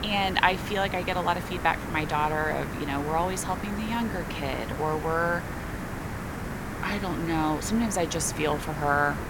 and I feel like I get a lot of feedback from my daughter of, you know, we're always helping the younger kid or we're i don't know sometimes i just feel for her